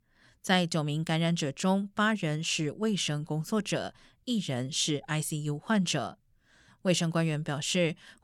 。在九名感染者中，八人是卫生工作者，一人是 ICU 患者。卫生官员表示